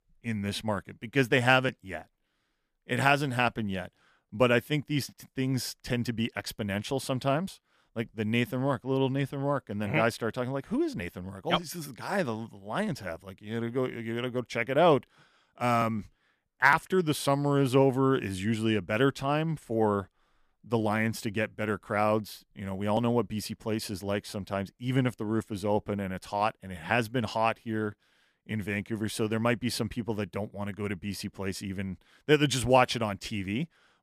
in this market because they haven't yet. It hasn't happened yet, but I think these t- things tend to be exponential sometimes. Like the Nathan Mark, little Nathan Mark, and then mm-hmm. guys start talking like, who is Nathan Mark? Oh, yep. this is the guy the, the Lions have. Like, you gotta go, you gotta go check it out. Um, after the summer is over is usually a better time for... The Lions to get better crowds. You know, we all know what BC Place is like sometimes, even if the roof is open and it's hot and it has been hot here in Vancouver. So there might be some people that don't want to go to BC Place, even they just watch it on TV.